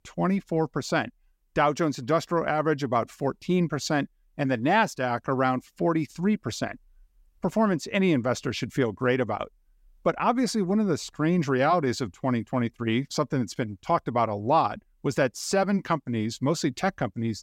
24%. Dow Jones Industrial Average, about 14%, and the NASDAQ, around 43%. Performance any investor should feel great about. But obviously, one of the strange realities of 2023, something that's been talked about a lot, was that seven companies, mostly tech companies,